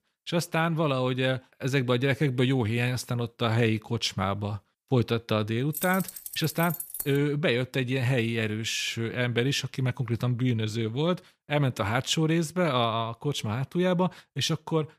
És aztán valahogy ezekben a gyerekekben jó hiány, aztán ott a helyi kocsmába folytatta a délutánt, és aztán bejött egy ilyen helyi erős ember is, aki meg konkrétan bűnöző volt, elment a hátsó részbe, a kocsma hátuljába, és akkor